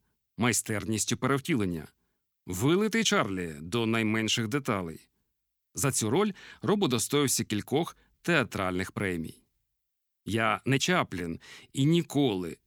Майстерністю перевтілення, вилитий Чарлі до найменших деталей. За цю роль робо достоївся кількох театральних премій. Я не чаплін і ніколи,